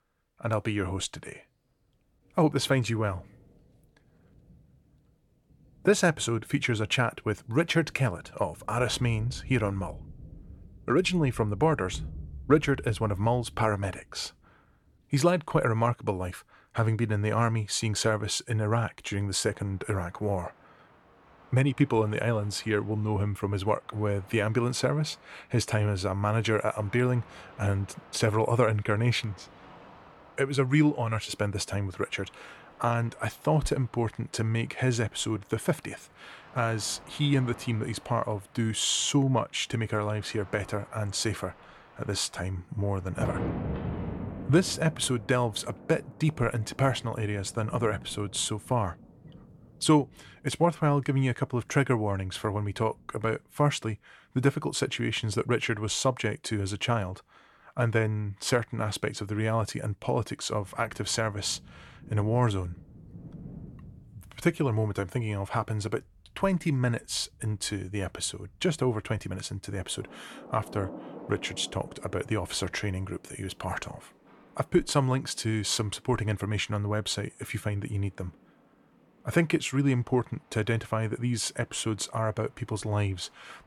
and I'll be your host today. I hope this finds you well. This episode features a chat with Richard Kellett of Arras Mains here on Mull. Originally from the Borders. Richard is one of Mull's paramedics. He's led quite a remarkable life, having been in the army, seeing service in Iraq during the Second Iraq War. Many people in the islands here will know him from his work with the ambulance service, his time as a manager at Umbeerling, and several other incarnations. It was a real honour to spend this time with Richard, and I thought it important to make his episode the 50th, as he and the team that he's part of do so much to make our lives here better and safer. At this time, more than ever. This episode delves a bit deeper into personal areas than other episodes so far. So, it's worthwhile giving you a couple of trigger warnings for when we talk about, firstly, the difficult situations that Richard was subject to as a child, and then certain aspects of the reality and politics of active service in a war zone. The particular moment I'm thinking of happens about 20 minutes into the episode, just over 20 minutes into the episode, after. Richards talked about the officer training group that he was part of. I've put some links to some supporting information on the website if you find that you need them. I think it's really important to identify that these episodes are about people's lives